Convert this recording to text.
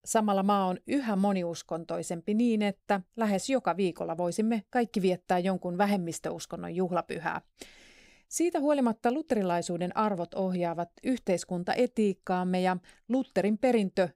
Samalla maa on yhä moniuskontoisempi niin, että lähes joka viikolla voisimme kaikki viettää jonkun vähemmistöuskonnon juhlapyhää. Siitä huolimatta luterilaisuuden arvot ohjaavat yhteiskuntaetiikkaamme ja lutterin perintö